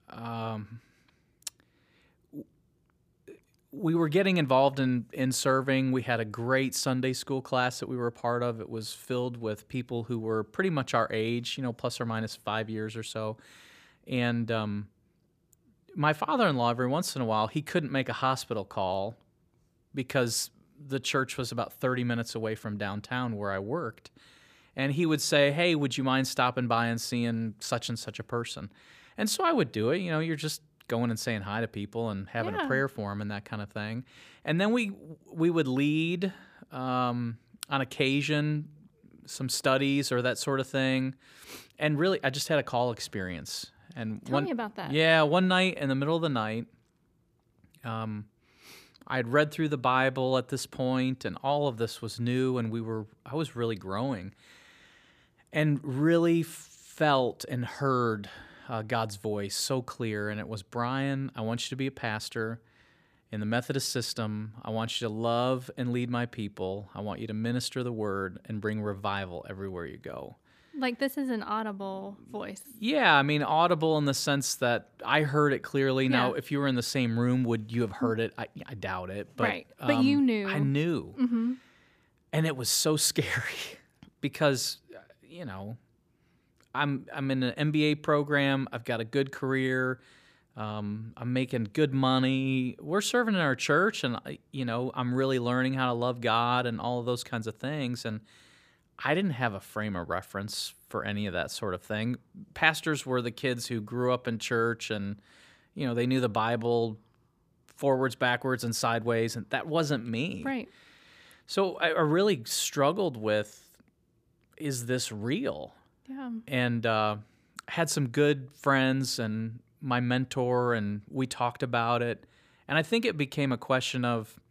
we were getting involved in, in serving. We had a great Sunday school class that we were a part of. It was filled with people who were pretty much our age, you know, plus or minus five years or so. And um, my father in law, every once in a while, he couldn't make a hospital call because the church was about 30 minutes away from downtown where I worked. And he would say, Hey, would you mind stopping by and seeing such and such a person? And so I would do it. You know, you're just. Going and saying hi to people and having yeah. a prayer for them and that kind of thing, and then we we would lead um, on occasion some studies or that sort of thing, and really I just had a call experience and tell one, me about that. Yeah, one night in the middle of the night, um, I would read through the Bible at this point, and all of this was new, and we were I was really growing and really felt and heard. Uh, God's voice so clear, and it was Brian. I want you to be a pastor in the Methodist system. I want you to love and lead my people. I want you to minister the word and bring revival everywhere you go. Like this is an audible voice. Yeah, I mean audible in the sense that I heard it clearly. Yeah. Now, if you were in the same room, would you have heard it? I, I doubt it. But, right. Um, but you knew. I knew. Mm-hmm. And it was so scary because, you know. I'm, I'm in an MBA program, I've got a good career, um, I'm making good money. We're serving in our church and you know I'm really learning how to love God and all of those kinds of things. And I didn't have a frame of reference for any of that sort of thing. Pastors were the kids who grew up in church and you know they knew the Bible forwards, backwards, and sideways, and that wasn't me right. So I really struggled with, is this real? yeah. and i uh, had some good friends and my mentor and we talked about it and i think it became a question of